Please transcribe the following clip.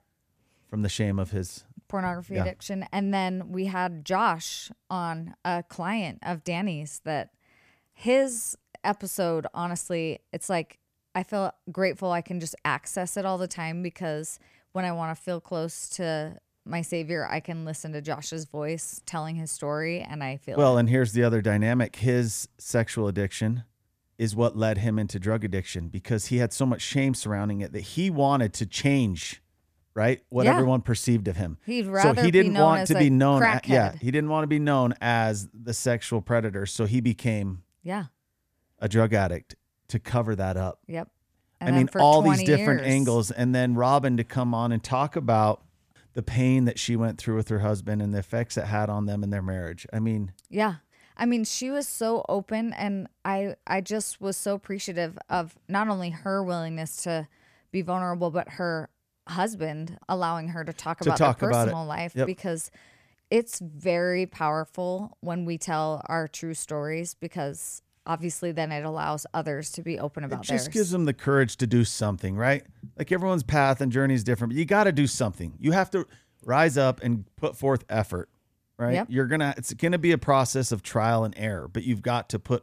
From the shame of his pornography yeah. addiction. And then we had Josh on a client of Danny's that his episode, honestly, it's like I feel grateful I can just access it all the time because. When I want to feel close to my savior, I can listen to Josh's voice telling his story and I feel Well, like- and here's the other dynamic. His sexual addiction is what led him into drug addiction because he had so much shame surrounding it that he wanted to change, right? What yeah. everyone perceived of him. He'd rather so he didn't be want to as be a known crackhead. As, Yeah. He didn't want to be known as the sexual predator, so he became Yeah. a drug addict to cover that up. Yep. And I mean for all these different years. angles and then Robin to come on and talk about the pain that she went through with her husband and the effects it had on them and their marriage. I mean, yeah. I mean, she was so open and I I just was so appreciative of not only her willingness to be vulnerable but her husband allowing her to talk to about her personal about life yep. because it's very powerful when we tell our true stories because Obviously, then it allows others to be open about theirs. It just theirs. gives them the courage to do something, right? Like everyone's path and journey is different, but you got to do something. You have to rise up and put forth effort, right? Yep. You're gonna—it's gonna be a process of trial and error. But you've got to put